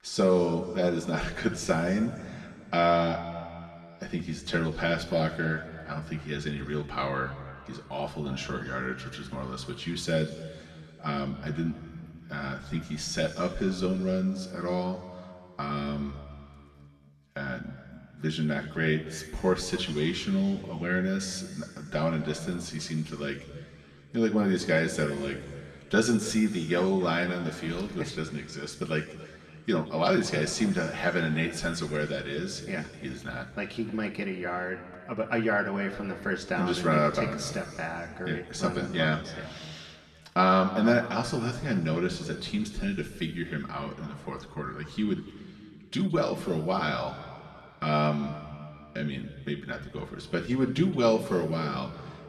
so that is not a good sign uh, I think he's a terrible pass blocker. I don't think he has any real power. He's awful in short yardage, which is more or less what you said. Um, I didn't uh, think he set up his zone runs at all. Um, uh, vision not great. Poor situational awareness. Down in distance, he seemed to like you know like one of these guys that like doesn't see the yellow line on the field, which doesn't exist, but like you know a lot of these guys seem to have an innate sense of where that is yeah he, he does not like he might get a yard a yard away from the first down and just and run like out of take bounds. a step back or yeah, re- something run out of the yeah, bounds. yeah. Um, and then also the other thing i noticed is that teams tended to figure him out in the fourth quarter like he would do well for a while um, i mean maybe not the gophers but he would do well for a while